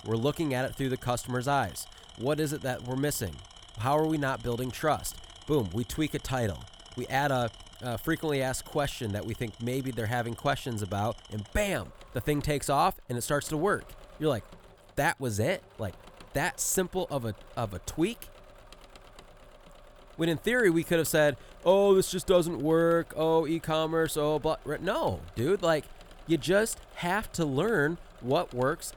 We're looking at it through the customer's eyes. What is it that we're missing? How are we not building trust? Boom, we tweak a title. We add a uh, frequently asked question that we think maybe they're having questions about and bam the thing takes off and it starts to work you're like that was it like that simple of a of a tweak when in theory we could have said oh this just doesn't work oh e-commerce oh but no dude like you just have to learn what works